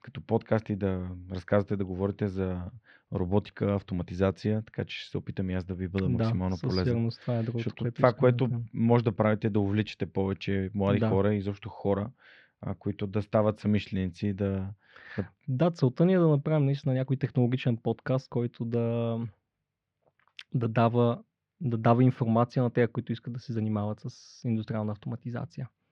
като подкаст, и да разказвате, да говорите за роботика, автоматизация. Така че ще се опитам и аз да ви бъда максимално да, полезен. Това, е да защото, кое кое това което може да правите, е да увличате повече млади да. хора и защо хора а, които да стават самишленици. Да, да целта ни е да направим наистина някой технологичен подкаст, който да, да, дава, да дава информация на тези, които искат да се занимават с индустриална